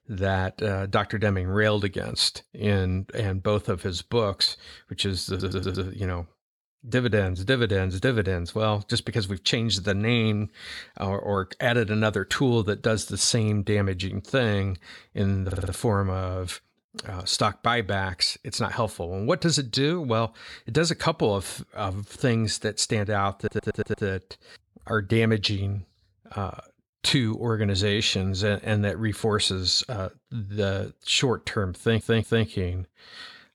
that uh, Dr. Deming railed against in and both of his books, which is the you know. Dividends, dividends, dividends. Well, just because we've changed the name or, or added another tool that does the same damaging thing in the form of uh, stock buybacks, it's not helpful. And what does it do? Well, it does a couple of, of things that stand out that are damaging uh, to organizations and, and that reinforces uh, the short-term thinking.